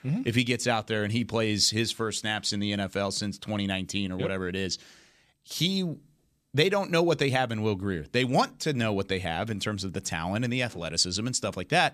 if he gets out there and he plays his first snaps in the NFL since 2019 or yep. whatever it is he they don't know what they have in Will Greer they want to know what they have in terms of the talent and the athleticism and stuff like